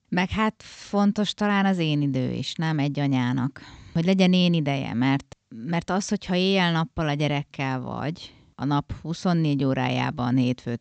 Meg hát fontos talán az én idő is, nem egy anyának. Hogy legyen én ideje, mert mert az, hogyha éjjel nappal a gyerekkel vagy, a nap 24 órájában,